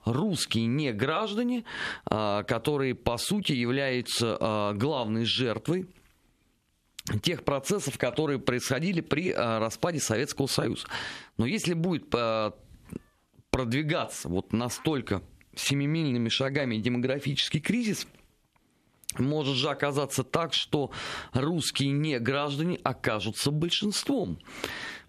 русские не граждане, которые, по сути, являются главной жертвой тех процессов, которые происходили при распаде Советского Союза. Но если будет продвигаться вот настолько семимильными шагами демографический кризис, может же оказаться так, что русские не граждане окажутся большинством.